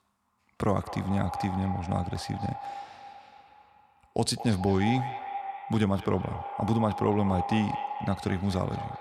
proaktívne, aktívne, možno agresívne. Ocitne v boji, bude mať problém. A budú mať problém aj tí, na ktorých mu záleží.